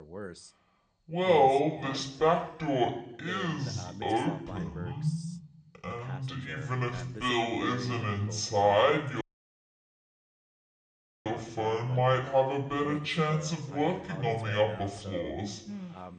Well, this back door is open, and even if Bill isn't inside, your phone might have a better chance of working on the upper floors.